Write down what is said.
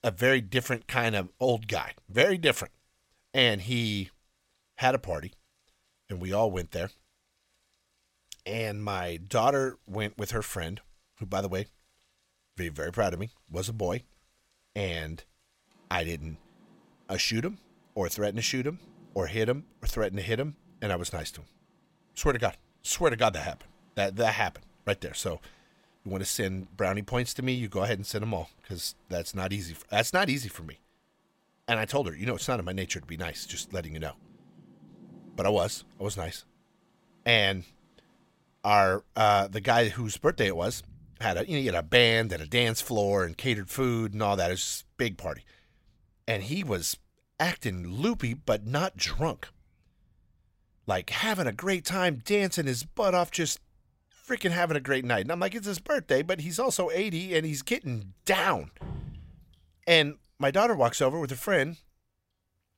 a very different kind of old guy, very different. And he had a party, and we all went there. And my daughter went with her friend, who, by the way, very very proud of me, was a boy. And I didn't uh, shoot him or threaten to shoot him or hit him or threaten to hit him, and I was nice to him. Swear to God, swear to God, that happened. That, that happened right there. So, you want to send brownie points to me? You go ahead and send them all, because that's not easy. For, that's not easy for me. And I told her, you know, it's not in my nature to be nice. Just letting you know. But I was, I was nice. And our uh the guy whose birthday it was had a you know, he had a band and a dance floor and catered food and all that. It was big party, and he was acting loopy but not drunk. Like having a great time dancing his butt off, just Freaking having a great night. And I'm like, it's his birthday, but he's also 80 and he's getting down. And my daughter walks over with a friend,